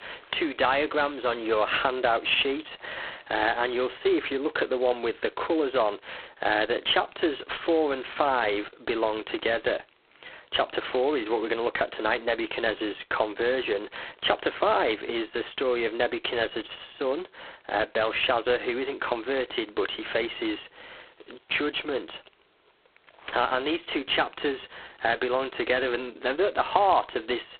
two diagrams on your handout sheet, uh, and you'll see if you look at the one with the colours on. Uh, that chapters 4 and 5 belong together. Chapter 4 is what we're going to look at tonight Nebuchadnezzar's conversion. Chapter 5 is the story of Nebuchadnezzar's son, uh, Belshazzar, who isn't converted but he faces judgment. Uh, and these two chapters uh, belong together and they're at the heart of this.